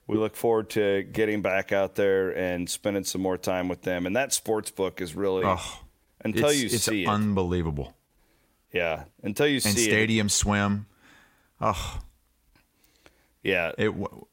We look forward to getting back out there and spending some more time with them. And that sports book is really oh, until it's, you it's see it's unbelievable. It. Yeah, until you and see stadium it. Stadium swim. Oh. Yeah. It.